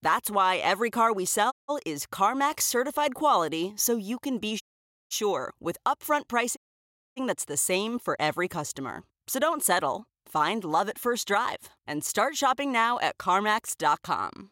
That's why every car we sell is CarMax certified quality so you can be sure with upfront pricing that's the same for every customer. So don't settle, find love at first drive, and start shopping now at CarMax.com.